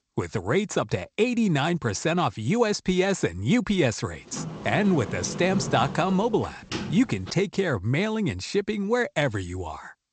With rates up to 89% off USPS and UPS rates. And with the Stamps.com mobile app, you can take care of mailing and shipping wherever you are.